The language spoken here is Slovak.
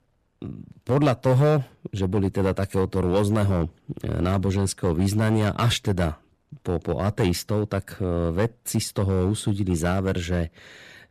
podľa toho, že boli teda takéhoto rôzneho náboženského vyznania až teda... Po, po, ateistov, tak vedci z toho usúdili záver, že,